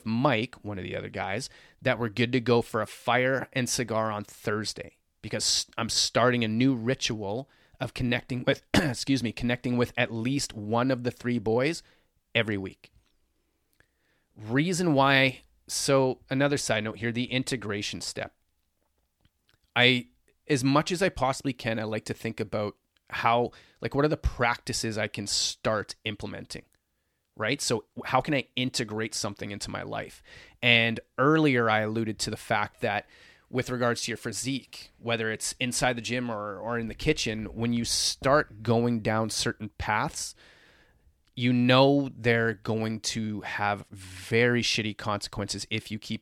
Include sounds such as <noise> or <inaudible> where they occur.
Mike, one of the other guys, that we're good to go for a fire and cigar on Thursday because I'm starting a new ritual of connecting with, <clears throat> excuse me, connecting with at least one of the three boys every week. Reason why so another side note here the integration step i as much as i possibly can i like to think about how like what are the practices i can start implementing right so how can i integrate something into my life and earlier i alluded to the fact that with regards to your physique whether it's inside the gym or, or in the kitchen when you start going down certain paths you know, they're going to have very shitty consequences if you keep